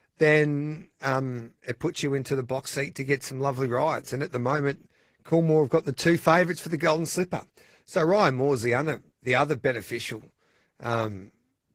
then um, it puts you into the box seat to get some lovely rides. And at the moment, Coolmore have got the two favourites for the Golden Slipper. So Ryan Moore's the, under, the other beneficial um,